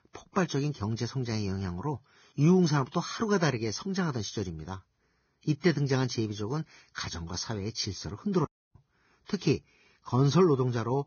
폭발적인 경제성장의 영향으로 유흥산업도 하루가 다르게 성장하던 시절입니다. 이때 등장한 제비족은 가정과 사회의 질서를 흔들었죠. 특히, 건설 노동자로